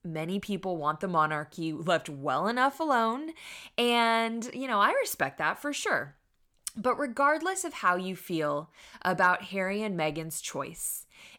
many people want the monarchy left well enough alone, and you know, I respect that for sure. But regardless of how you feel about Harry and Meghan's choice,